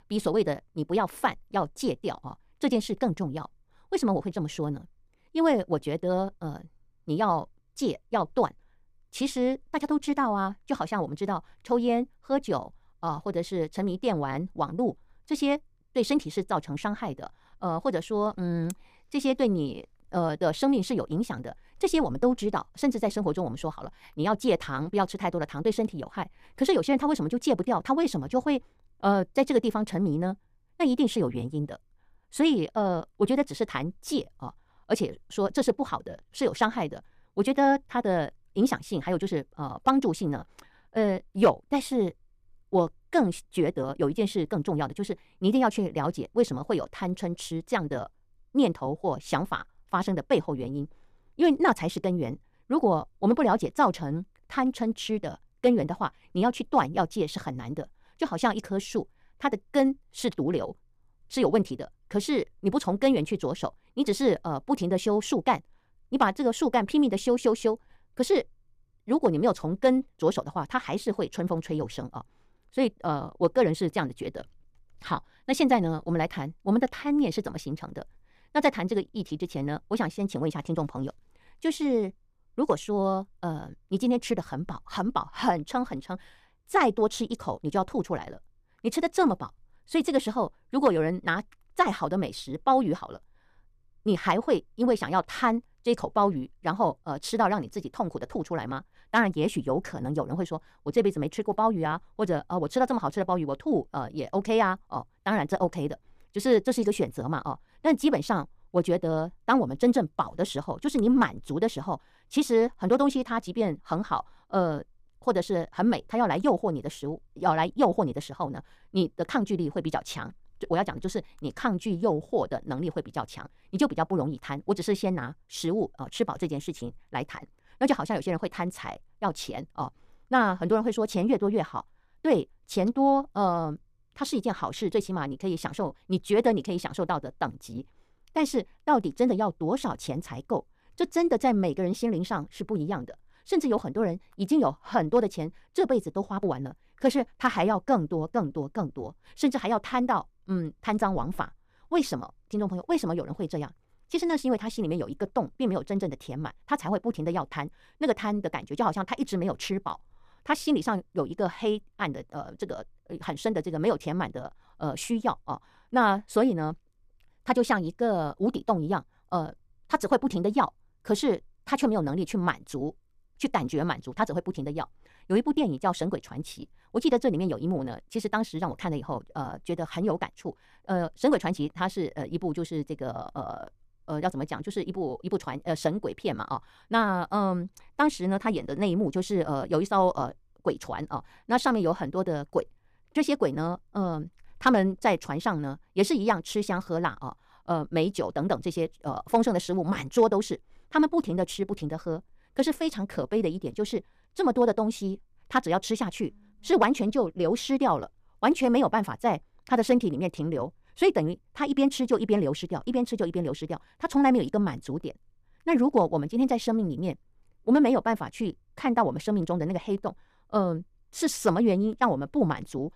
比所谓的“你不要犯，要戒掉啊”啊这件事更重要。为什么我会这么说呢？因为我觉得，呃，你要戒要断，其实大家都知道啊，就好像我们知道抽烟、喝酒啊、呃，或者是沉迷电玩、网络这些。对身体是造成伤害的，呃，或者说，嗯，这些对你的呃的生命是有影响的。这些我们都知道，甚至在生活中，我们说好了，你要戒糖，不要吃太多的糖，对身体有害。可是有些人他为什么就戒不掉？他为什么就会呃在这个地方沉迷呢？那一定是有原因的。所以，呃，我觉得只是谈戒啊。哦而且说这是不好的，是有伤害的。我觉得它的影响性，还有就是呃帮助性呢，呃有。但是我更觉得有一件事更重要的，就是你一定要去了解为什么会有贪嗔痴这样的念头或想法发生的背后原因，因为那才是根源。如果我们不了解造成贪嗔痴的根源的话，你要去断要戒是很难的。就好像一棵树，它的根是毒瘤，是有问题的。可是你不从根源去着手，你只是呃不停的修树干，你把这个树干拼命的修修修，可是如果你没有从根。着手的话，它还是会春风吹又生啊！所以，呃，我个人是这样的觉得。好，那现在呢，我们来谈我们的贪念是怎么形成的。那在谈这个议题之前呢，我想先请问一下听众朋友，就是如果说，呃，你今天吃的很饱，很饱很，很撑，很撑，再多吃一口，你就要吐出来了。你吃的这么饱，所以这个时候，如果有人拿再好的美食鲍鱼好了，你还会因为想要贪这一口鲍鱼，然后呃吃到让你自己痛苦的吐出来吗？当然，也许有可能有人会说：“我这辈子没吃过鲍鱼啊，或者啊、呃，我吃到这么好吃的鲍鱼，我吐呃也 OK 啊。”哦，当然这 OK 的，就是这是一个选择嘛，哦。但基本上，我觉得，当我们真正饱的时候，就是你满足的时候，其实很多东西它即便很好，呃，或者是很美，它要来诱惑你的食物，要来诱惑你的时候呢，你的抗拒力会比较强。就我要讲的就是，你抗拒诱惑的能力会比较强，你就比较不容易贪。我只是先拿。食物啊、呃，吃饱这件事情来谈，那就好像有些人会贪财要钱哦。那很多人会说，钱越多越好。对，钱多，呃，它是一件好事，最起码你可以享受你觉得你可以享受到的等级。但是，到底真的要多少钱才够？这真的在每个人心灵上是不一样的，甚至有很多人。已经有很多的钱，这辈子都花不完了。可是他还要更多、更多、更多，甚至还要贪到嗯贪赃枉法。为什么听众朋友？为什么有人会这样？其实那是因为他心里面有一个洞，并没有真正的填满，他才会不停的要贪。那个贪的感觉，就好像他一直没有吃饱，他心理上有一个黑暗的呃这个。很深的这个没有填满的呃需要啊，那所以呢，他就像一个无底洞一样，呃，他只会不停的要，可是他却没有能力去满足，去感觉满足，他只会不停的要。有一部电影叫《神鬼传奇》，我记得这里面有一幕呢，其实当时让我看了以后，呃，觉得很有感触。呃，《神鬼传奇》它是呃一部就是这个呃呃要怎么讲，就是一部一部传呃神鬼片嘛哦，那嗯、呃，当时呢，他演的那一幕就是呃有一艘呃鬼船哦，那上面有很多的鬼，这些鬼呢，嗯、呃，他们在船上呢也是一样吃香喝辣哦。呃，美酒等等这些呃丰盛的食物，满桌都是，他们不停的吃，不停的喝。可是非常可悲的一点就是，这么多的东西，他只要吃下去，是完全就流失掉了，完全没有办法在他的身体里面停留。所以等于他一边吃就一边流失掉，一边吃就一边流失掉，他从来没有一个满足点。那如果我们今天在生命里面，我们没有办法去看到我们生命中的那个黑洞，嗯、呃，是什么原因让我们不满足